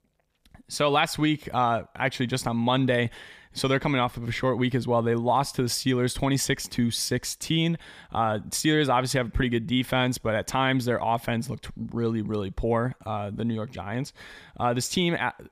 so last week uh, actually just on monday so they're coming off of a short week as well. They lost to the Steelers 26 to 16. Uh Steelers obviously have a pretty good defense, but at times their offense looked really really poor. Uh, the New York Giants. Uh, this team a-